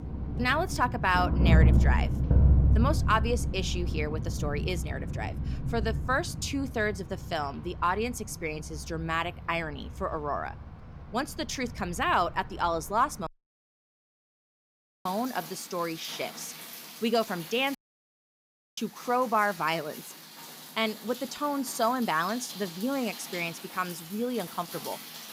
Now let's talk about narrative drive. The most obvious issue here with the story is narrative drive. For the first two thirds of the film, the audience experiences dramatic irony for Aurora. Once the truth comes out at the All is lost moment, tone of the story shifts. We go from dance to crowbar violence. And with the tone so imbalanced, the viewing experience becomes really uncomfortable.